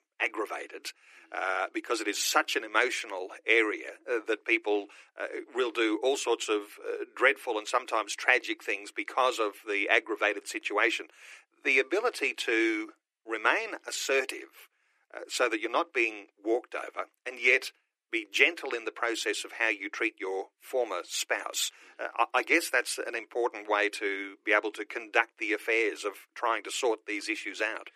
aggravated mm-hmm. uh, because it is such an emotional area uh, that people uh, will do all sorts of uh, dreadful and sometimes tragic things because of the aggravated situation the ability to remain assertive uh, so that you're not being walked over and yet be gentle in the process of how you treat your former spouse mm-hmm. uh, i guess that's an important way to be able to conduct the affairs of trying to sort these issues out